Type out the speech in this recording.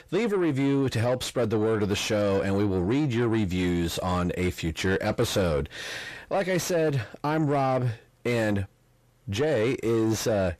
leave a review to help spread the word of the show, and we will read your reviews on a future episode, like i said i 'm Rob and Jay is